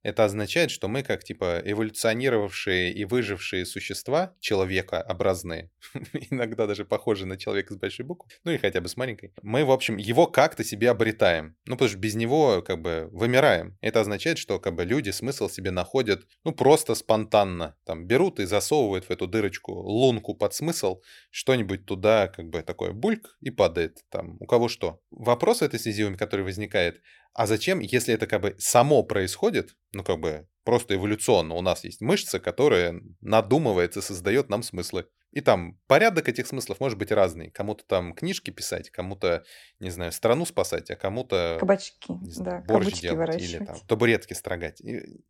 это означает, что мы, как типа эволюционировавшие и выжившие существа человекообразные, иногда даже похожи на человека с большой буквы, ну и хотя бы с маленькой. Мы, в общем, его как-то себе обретаем, ну потому что без него, как бы, вымираем. Это означает, что как бы люди смысл себе находят ну просто спонтанно там берут и засовывают в эту дырочку лунку под смысл что-нибудь туда, как бы такое бульк, и падает там у кого что. Вопрос это этой связи, который возникает, а зачем, если это как бы само происходит, ну как бы просто эволюционно у нас есть мышца, которая надумывается, создает нам смыслы. И там порядок этих смыслов может быть разный. Кому-то там книжки писать, кому-то, не знаю, страну спасать, а кому-то... кабачки, не знаю, да, борщ кабачки делать или там... Табуретки строгать. И,